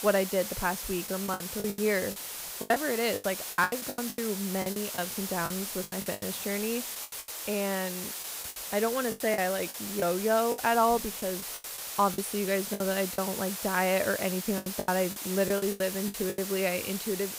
what I did the past week or month or year. Whatever it is. Like I've gone through many ups and downs with my fitness journey. And I don't want to say I like yo yo at all because. Obviously you guys know that I don't like diet or anything like that. I literally live intuitively. I intuitive